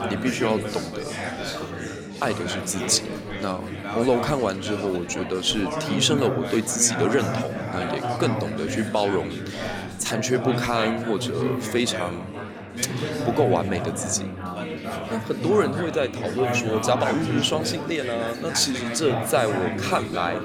你必须要懂得。爱的是自己。那《红楼》看完之后，我觉得是提升了我对自己的认同，那也更懂得去包容残缺不堪或者非常不够完美的自己。那很多人会在讨论说贾宝玉是双性恋啊，那其实这在我看来